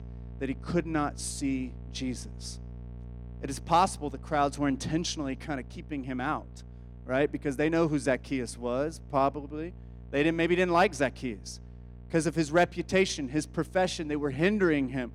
that he could not see Jesus. It is possible the crowds were intentionally kind of keeping him out, right? Because they know who Zacchaeus was, probably. They didn't, maybe didn't like Zacchaeus. Because of his reputation, his profession, they were hindering him